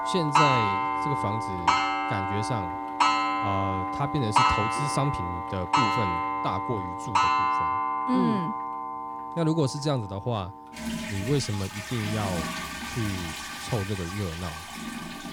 现在这个房子感觉上。呃，它变成是投资商品的部分大过于住的部分。嗯，那如果是这样子的话，你为什么一定要去凑这个热闹？